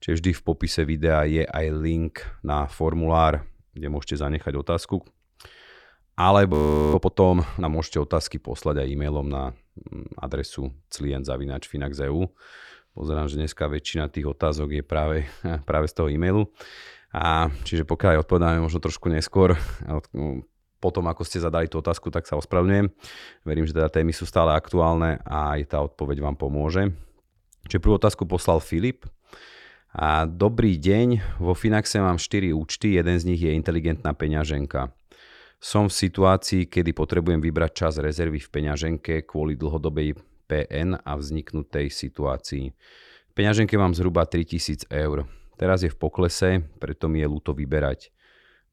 čiže vždy v popise videa je aj link na formulár, kde môžete zanechať otázku. Alebo potom nám môžete otázky poslať aj e-mailom na adresu clientzavinačfinax.eu. Pozerám, že dneska väčšina tých otázok je práve, práve, z toho e-mailu. A čiže pokiaľ aj odpovedáme možno trošku neskôr, potom, ako ste zadali tú otázku, tak sa ospravňujem. Verím, že teda témy sú stále aktuálne a aj tá odpoveď vám pomôže. Čiže prvú otázku poslal Filip. A dobrý deň, vo Finaxe mám 4 účty, jeden z nich je inteligentná peňaženka. Som v situácii, kedy potrebujem vybrať čas rezervy v peňaženke kvôli dlhodobej PN a vzniknutej situácii. V peňaženke mám zhruba 3000 eur. Teraz je v poklese, preto mi je ľúto vyberať.